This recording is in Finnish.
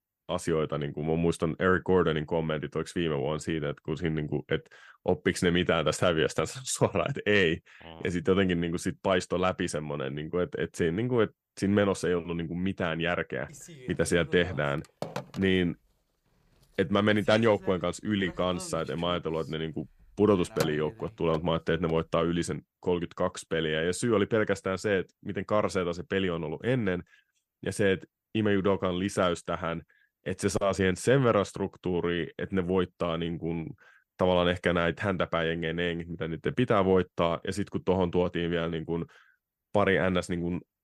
asioita. Niin kuin mä muistan Eric Gordonin kommentit, oliko viime vuonna siitä, että, kun, siinä, niin kun että oppiks ne mitään tästä häviöstä suoraan, että ei. Ja sitten jotenkin niin kun, sit paisto läpi semmoinen, niin että, että, siinä, niin kun, että siinä menossa ei ollut niin kun, mitään järkeä, mitä siellä tehdään. Niin, että mä menin tämän joukkueen kanssa yli kanssa, että en mä ajattelin, että ne niin pudotuspelijoukkueet tulevat, mutta mä ajattelin, että ne voittaa yli sen 32 peliä. Ja syy oli pelkästään se, että miten karseita se peli on ollut ennen, ja se, että Ime Judokan lisäys tähän, että se saa siihen sen verran struktuuriin, että ne voittaa niin kuin, tavallaan ehkä näitä häntäpäjengen engit, mitä niiden pitää voittaa. Ja sitten kun tuohon tuotiin vielä niin kuin, pari ns. Niin kuin,